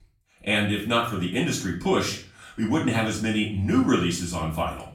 and if not for the industry push, we wouldn't have as many new releases on vinyl,